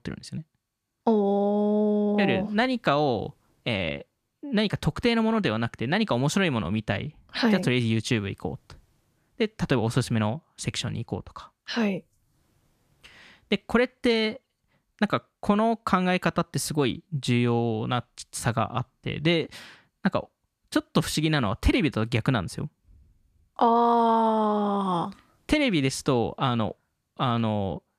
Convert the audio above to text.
てるんですよね。お何かを、えー、何か特定のものではなくて何か面白いものを見たい、はい、じゃあとりあえず YouTube 行こうとで例えばおすすめのセクションに行こうとか、はい、でこれって何かこの考え方ってすごい重要なさがあってでなんかちょっと不思議なのはテレビと逆なんですよテレビですとあのあの